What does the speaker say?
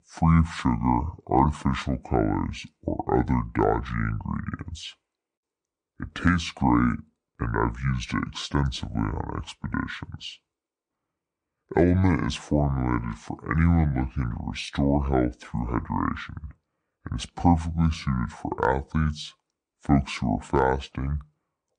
free of sugar, artificial colors, or other dodgy ingredients. It tastes great, and I've used it extensively on expeditions. Element is formulated for anyone looking to restore health through hydration and is perfectly suited for athletes, folks who are fasting,